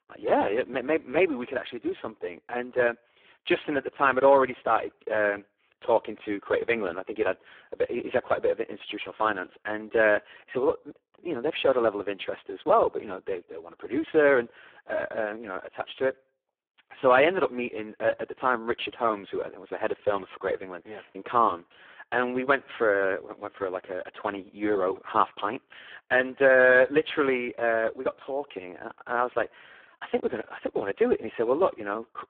"Like, yeah, yeah may- maybe we could actually do something." And uh, Justin, at the time, had already started um talking to Creative England. I think he'd had a bit. He's had quite a bit of institutional finance, and uh he said, "Well, look, you know, they've showed a level of interest as well, but you know, they they want a producer and uh, uh, you know, attached to it." So I ended up meeting uh, at the time Richard Holmes, who I think was the head of film for Creative England yes. in Cannes, and we went for a, went for like a, a twenty euro half pint, and uh, literally uh, we got talking, and I was like, I think we're gonna, I think we want to do it, and he said, Well, look, you know, C-